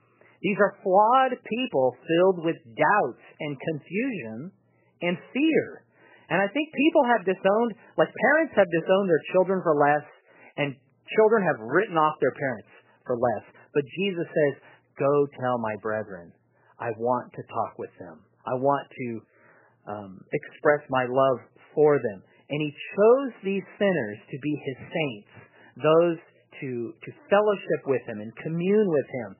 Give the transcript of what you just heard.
These are flawed people filled with doubts and confusion and fear. And I think people have disowned, like parents have disowned their children for less, and children have written off their parents for less. But Jesus says, Go tell my brethren. I want to talk with them. I want to. Um, express my love for them and he chose these sinners to be his saints those to, to fellowship with him and commune with him